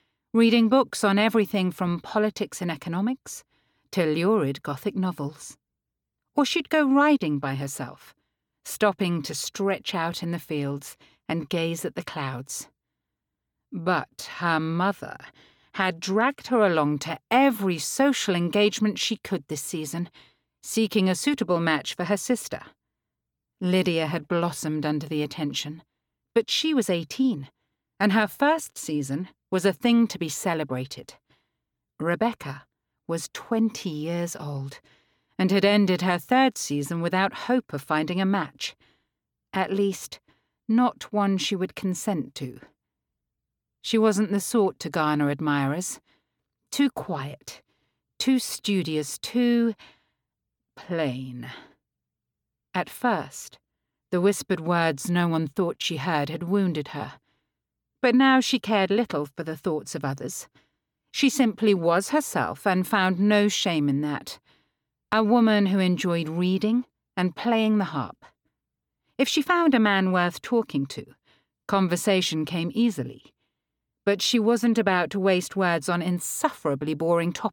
reading books on everything from politics and economics to lurid Gothic novels. Or she'd go riding by herself, stopping to stretch out in the fields and gaze at the clouds. But her mother. Had dragged her along to every social engagement she could this season, seeking a suitable match for her sister. Lydia had blossomed under the attention, but she was eighteen, and her first season was a thing to be celebrated. Rebecca was twenty years old, and had ended her third season without hope of finding a match, at least, not one she would consent to. She wasn't the sort to garner admirers. Too quiet, too studious, too plain. At first, the whispered words no one thought she heard had wounded her. But now she cared little for the thoughts of others. She simply was herself and found no shame in that. A woman who enjoyed reading and playing the harp. If she found a man worth talking to, conversation came easily. But she wasn't about to waste words on insufferably boring